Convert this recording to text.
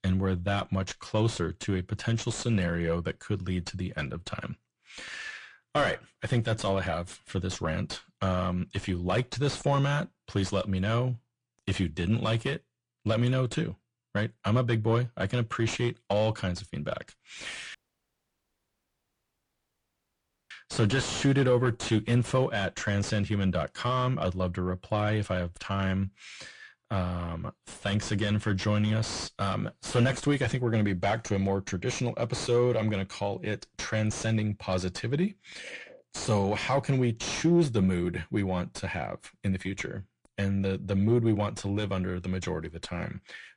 and we're that much closer to a potential scenario that could lead to the end of time. All right, I think that's all I have for this rant. Um, if you liked this format, please let me know. If you didn't like it, let me know too, right? I'm a big boy, I can appreciate all kinds of feedback so just shoot it over to info at transcendhuman.com i'd love to reply if i have time um, thanks again for joining us um, so next week i think we're going to be back to a more traditional episode i'm going to call it transcending positivity so how can we choose the mood we want to have in the future and the the mood we want to live under the majority of the time